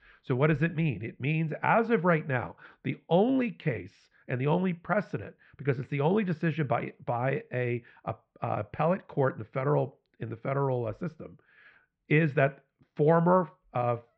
So what does it mean? It means as of right now, the only case and the only precedent, because it's the only decision by by a, a, a appellate court in the federal in the federal system, is that former uh,